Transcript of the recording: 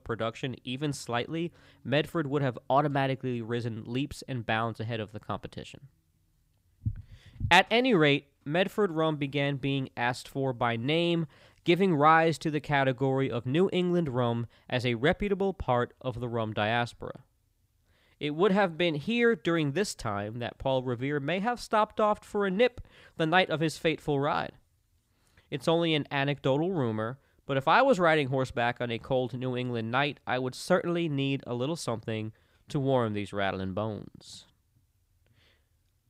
production even slightly, Medford would have automatically risen leaps and bounds ahead of the competition. At any rate, Medford rum began being asked for by name, giving rise to the category of New England rum as a reputable part of the rum diaspora. It would have been here during this time that Paul Revere may have stopped off for a nip the night of his fateful ride. It's only an anecdotal rumor, but if I was riding horseback on a cold New England night, I would certainly need a little something to warm these rattling bones.